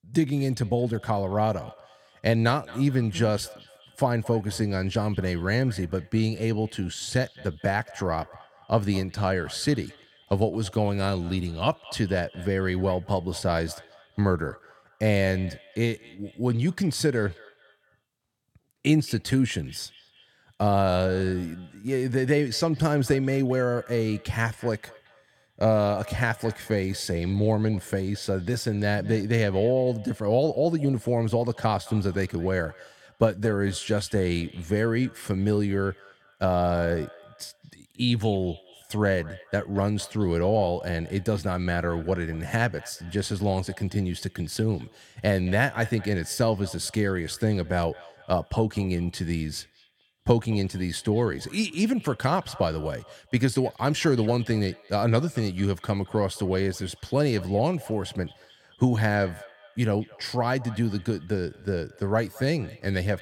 digging into Boulder, Colorado, and not even just fine focusing on jean Bene Ramsey, but being able to set the backdrop of the entire city of what was going on leading up to that very well publicized murder. And it, when you consider institutions, uh, they, they sometimes they may wear a Catholic. Uh, a Catholic face a Mormon face uh, this and that they, they have all the different all, all the uniforms all the costumes that they could wear but there is just a very familiar uh, evil thread that runs through it all and it does not matter what it inhabits just as long as it continues to consume and that I think in itself is the scariest thing about uh, poking into these, poking into these stories e- even for cops by the way because the, I'm sure the one thing that another thing that you have come across the way is there's plenty of law enforcement who have you know tried to do the good the the the right thing and they